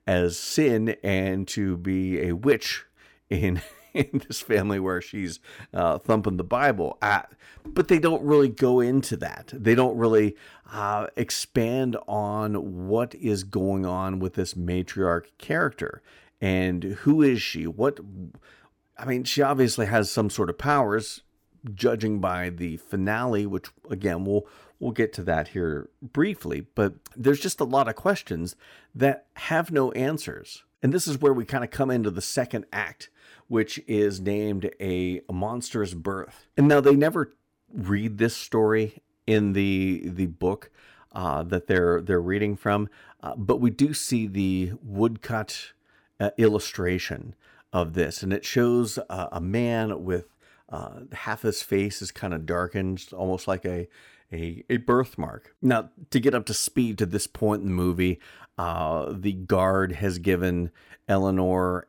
as sin and to be a witch in, in this family where she's uh, thumping the bible at. but they don't really go into that. they don't really uh, expand on what is going on with this matriarch character and who is she? what? i mean, she obviously has some sort of powers judging by the finale which again we'll we'll get to that here briefly but there's just a lot of questions that have no answers and this is where we kind of come into the second act which is named a, a monster's birth and now they never read this story in the the book uh, that they're they're reading from uh, but we do see the woodcut uh, illustration of this and it shows uh, a man with uh, half his face is kind of darkened, almost like a, a a birthmark. Now to get up to speed to this point in the movie, uh, the guard has given Eleanor